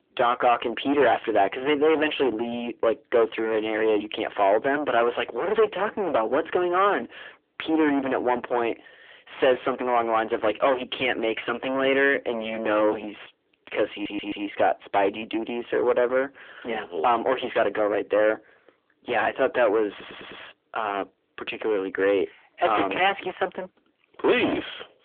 Doc Ock and Peter after that because they they eventually leave, like go through an area you can't follow them. But I was like, what are they talking about? What's going on? Peter even at one point says something along the lines of like, oh, he can't make something later, and you know he's because he's got Spidey duties or whatever. Yeah, um, or he's got to go right there. Yeah, I thought that was uh, particularly great. Edgar, um, can I ask you something? Please.